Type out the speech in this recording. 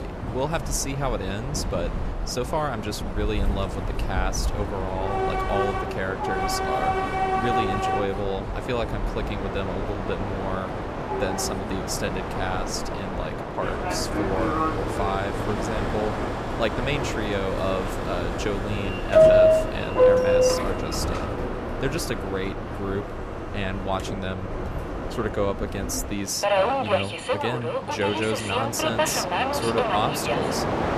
we'll have to see how it ends, but so far I'm just really in love with the cast overall. Like all of the characters are. Really enjoyable. I feel like I'm clicking with them a little bit more than some of the extended cast in like parts four or five, for example. Like the main trio of uh, Jolene, FF, and Hermes are just uh, they're just a great group. And watching them sort of go up against these, uh, you know, again JoJo's nonsense sort of obstacles